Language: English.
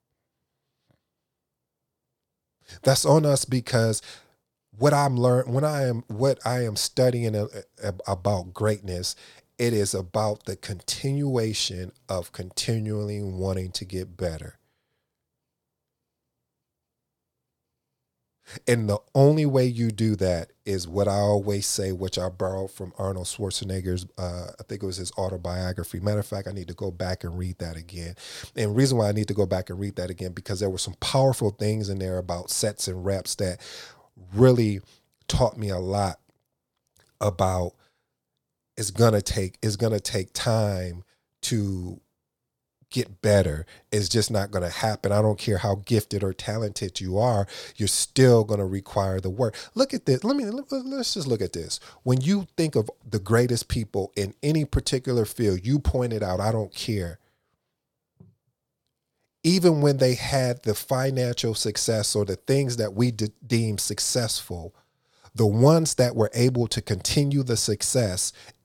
That's on us because. What I'm learning when I am what I am studying a, a, about greatness, it is about the continuation of continually wanting to get better. And the only way you do that is what I always say, which I borrowed from Arnold Schwarzenegger's. Uh, I think it was his autobiography. Matter of fact, I need to go back and read that again. And the reason why I need to go back and read that again because there were some powerful things in there about sets and reps that really taught me a lot about it's gonna take it's gonna take time to get better it's just not gonna happen i don't care how gifted or talented you are you're still gonna require the work look at this let me let's just look at this when you think of the greatest people in any particular field you pointed out i don't care even when they had the financial success or the things that we de- deem successful, the ones that were able to continue the success